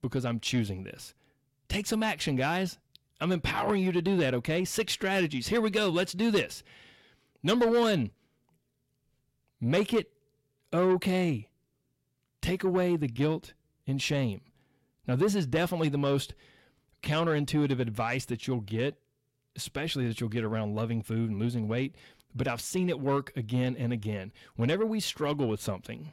because I'm choosing this. Take some action, guys. I'm empowering you to do that, okay? Six strategies. Here we go. Let's do this. Number one, make it okay. Take away the guilt and shame. Now, this is definitely the most counterintuitive advice that you'll get. Especially that you'll get around loving food and losing weight, but I've seen it work again and again. Whenever we struggle with something,